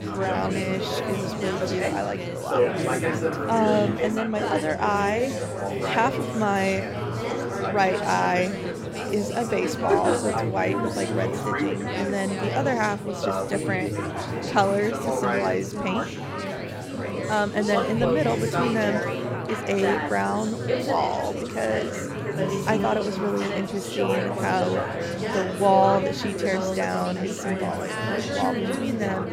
brownish it was really cute i liked it a lot um and then my other eye half of my right eye is a baseball, so it's white with like red stitching, and then the other half was just different colors to symbolize paint. Um, and then in the middle between them is a brown wall because I thought it was really interesting how the wall that she tears down is symbolic for the wall between them,